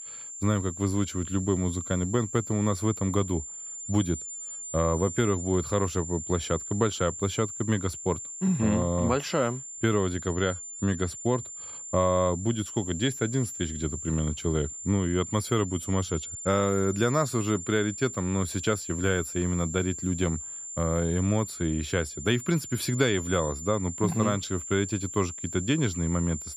знаем, как вызвучивать любой музыкальный бэнд, поэтому у нас в этом году будет, во-первых, будет хорошая площадка, большая площадка, Мегаспорт. Большая. 1 декабря Мегаспорт. Будет сколько? 10-11 тысяч где-то примерно человек. Ну, и атмосфера будет сумасшедшая. Для нас уже приоритетом, ну, сейчас является именно дарить людям Эмоции и счастья, да, и в принципе всегда являлось, да. Ну, просто mm-hmm. раньше в приоритете тоже какие-то денежные моменты